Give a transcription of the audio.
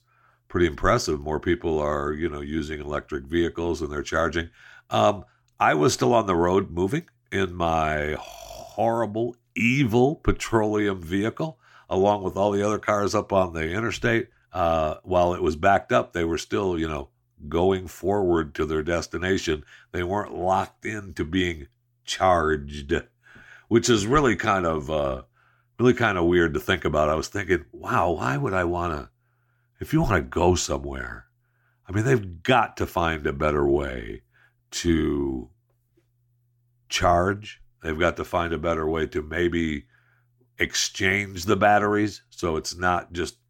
pretty impressive. More people are, you know, using electric vehicles and they're charging. Um, I was still on the road moving in my horrible, evil petroleum vehicle along with all the other cars up on the interstate. Uh, while it was backed up, they were still, you know, Going forward to their destination, they weren't locked into being charged, which is really kind of uh, really kind of weird to think about. I was thinking, wow, why would I want to? If you want to go somewhere, I mean, they've got to find a better way to charge. They've got to find a better way to maybe exchange the batteries, so it's not just